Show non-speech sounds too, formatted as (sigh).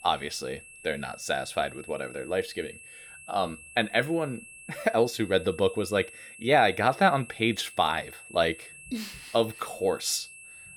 obviously they're not satisfied with whatever their life's giving um, and everyone else who read the book was like yeah i got that on page five like (laughs) of course